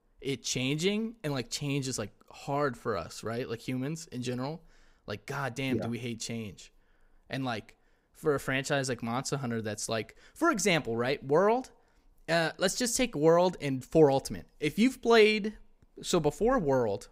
it changing, and like change is like hard for us, right? Like humans in general. Like goddamn, yeah. do we hate change? And like for a franchise like Monster Hunter, that's like, for example, right, World. Uh, let's just take World and 4 Ultimate. If you've played. So before World,